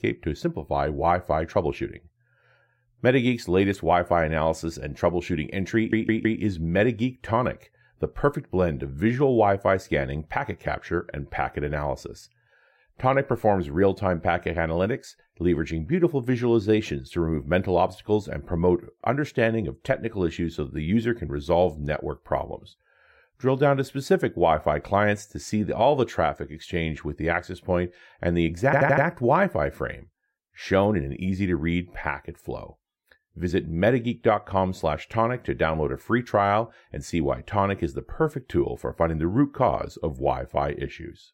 to simplify Wi-Fi troubleshooting. MetaGeek's latest Wi-Fi analysis and troubleshooting entry is MetaGeek Tonic, the perfect blend of visual Wi-Fi scanning, packet capture, and packet analysis. Tonic performs real-time packet analytics, leveraging beautiful visualizations to remove mental obstacles and promote understanding of technical issues so that the user can resolve network problems. Drill down to specific Wi-Fi clients to see all the traffic exchanged with the access point and the exact Wi-Fi frame shown in an easy-to-read packet flow. Visit Metageek.com/slash tonic to download a free trial and see why Tonic is the perfect tool for finding the root cause of Wi-Fi issues.